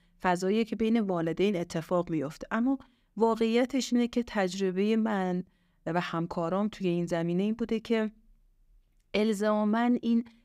فضایی که بین والدین اتفاق میافته اما واقعیتش اینه که تجربه من و همکارام توی این زمینه این بوده که الزامن این